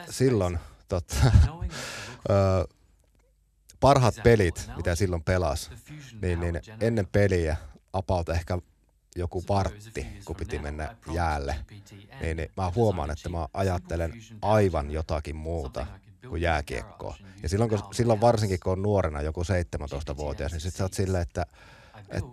silloin Öö, parhaat pelit, mitä silloin pelas, niin, niin ennen peliä, apauta ehkä joku vartti, kun piti mennä jäälle, niin, niin mä huomaan, että mä ajattelen aivan jotakin muuta kuin jääkiekkoa. Ja silloin, kun, silloin varsinkin, kun on nuorena, joku 17-vuotias, niin sä oot silleen, että,